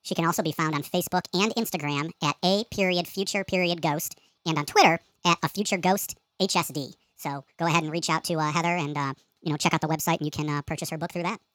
she can also be found on facebook and instagram at a period future period ghost and on twitter at a future ghost hsd so go ahead and reach out to uh, heather and uh, you know check out the website and you can uh, purchase her book through that